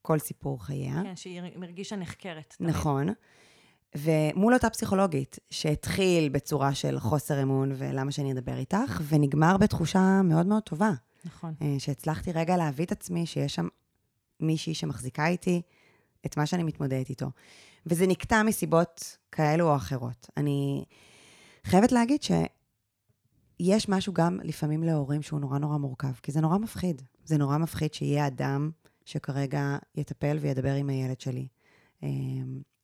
כל סיפור חייה. כן, שהיא מרגישה נחקרת. נכון. דבר. ומול אותה פסיכולוגית שהתחיל בצורה של חוסר אמון ולמה שאני אדבר איתך, ונגמר בתחושה מאוד מאוד טובה. נכון. שהצלחתי רגע להביא את עצמי, שיש שם מישהי שמחזיקה איתי את מה שאני מתמודדת איתו. וזה נקטע מסיבות כאלו או אחרות. אני חייבת להגיד שיש משהו גם לפעמים להורים שהוא נורא נורא מורכב, כי זה נורא מפחיד. זה נורא מפחיד שיהיה אדם שכרגע יטפל וידבר עם הילד שלי.